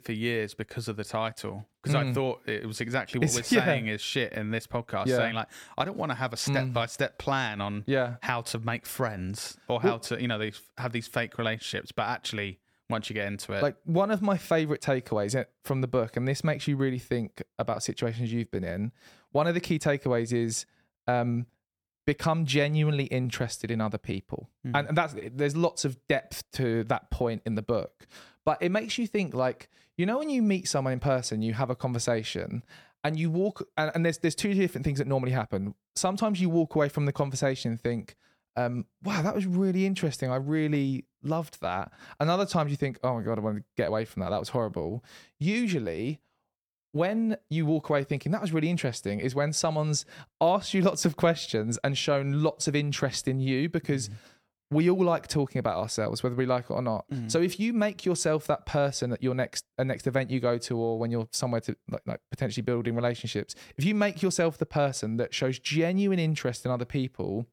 for years because of the title, because mm. I thought it was exactly what we're it's, saying yeah. is shit in this podcast. Yeah. Saying, like, I don't want to have a step by step plan on yeah. how to make friends or how we- to, you know, they have these fake relationships. But actually, once you get into it, like, one of my favorite takeaways from the book, and this makes you really think about situations you've been in. One of the key takeaways is, um, Become genuinely interested in other people. Mm-hmm. And, and that's there's lots of depth to that point in the book. But it makes you think like, you know, when you meet someone in person, you have a conversation, and you walk, and, and there's there's two different things that normally happen. Sometimes you walk away from the conversation and think, um, wow, that was really interesting. I really loved that. And other times you think, oh my God, I want to get away from that. That was horrible. Usually when you walk away thinking that was really interesting is when someone's asked you lots of questions and shown lots of interest in you because mm-hmm. we all like talking about ourselves whether we like it or not mm-hmm. so if you make yourself that person at your next uh, next event you go to or when you're somewhere to like, like potentially building relationships if you make yourself the person that shows genuine interest in other people